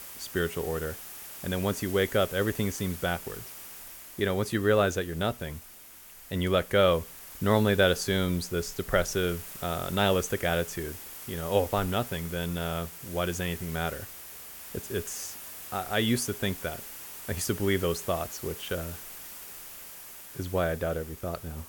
spiritual order and then once you wake up everything seems backwards you know once you realize that you're nothing and you let go normally that assumes this depressive uh, nihilistic attitude you know oh if I'm nothing then uh, why does anything matter it's it's I, I used to think that I used to believe those thoughts which uh, is why I doubt every thought now